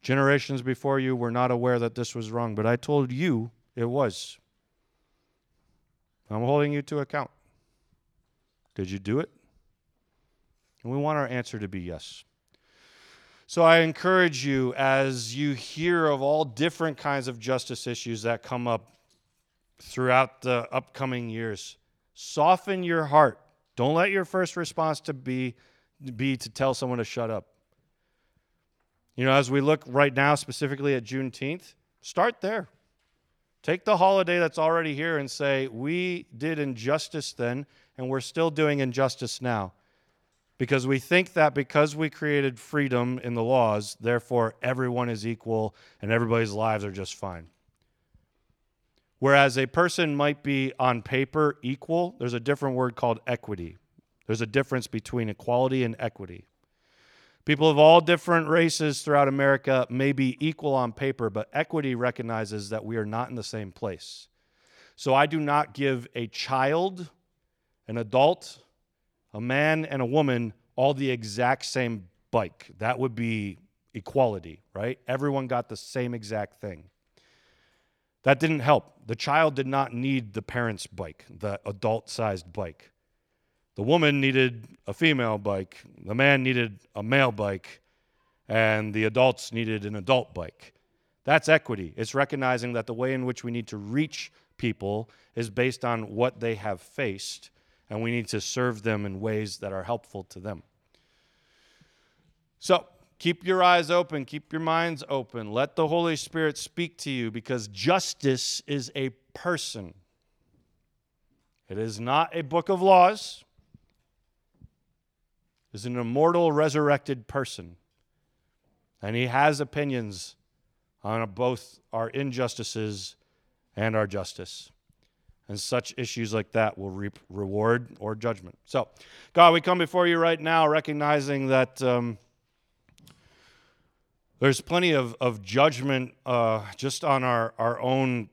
Generations before you were not aware that this was wrong, but I told you it was. I'm holding you to account. Did you do it? And we want our answer to be yes. So I encourage you as you hear of all different kinds of justice issues that come up throughout the upcoming years. Soften your heart. Don't let your first response to be, be to tell someone to shut up. You know, as we look right now, specifically at Juneteenth, start there. Take the holiday that's already here and say, we did injustice then, and we're still doing injustice now. Because we think that because we created freedom in the laws, therefore everyone is equal and everybody's lives are just fine. Whereas a person might be on paper equal, there's a different word called equity. There's a difference between equality and equity. People of all different races throughout America may be equal on paper, but equity recognizes that we are not in the same place. So I do not give a child, an adult, a man, and a woman all the exact same bike. That would be equality, right? Everyone got the same exact thing. That didn't help. The child did not need the parent's bike, the adult sized bike. The woman needed a female bike, the man needed a male bike, and the adults needed an adult bike. That's equity. It's recognizing that the way in which we need to reach people is based on what they have faced, and we need to serve them in ways that are helpful to them. So keep your eyes open, keep your minds open. Let the Holy Spirit speak to you because justice is a person, it is not a book of laws. Is an immortal, resurrected person. And he has opinions on both our injustices and our justice. And such issues like that will reap reward or judgment. So, God, we come before you right now recognizing that um, there's plenty of of judgment uh, just on our our own